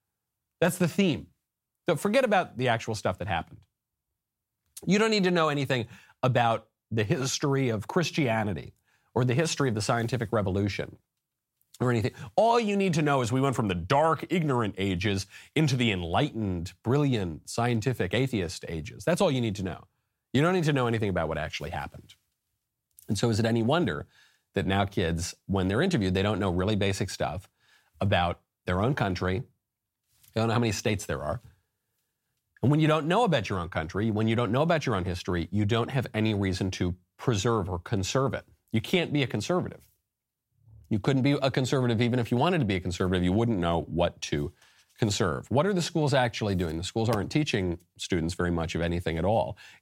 That's the theme. So forget about the actual stuff that happened. You don't need to know anything about the history of Christianity or the history of the scientific revolution. Or anything. All you need to know is we went from the dark, ignorant ages into the enlightened, brilliant, scientific, atheist ages. That's all you need to know. You don't need to know anything about what actually happened. And so, is it any wonder that now kids, when they're interviewed, they don't know really basic stuff about their own country? They don't know how many states there are. And when you don't know about your own country, when you don't know about your own history, you don't have any reason to preserve or conserve it. You can't be a conservative you couldn't be a conservative even if you wanted to be a conservative you wouldn't know what to conserve what are the schools actually doing the schools aren't teaching students very much of anything at all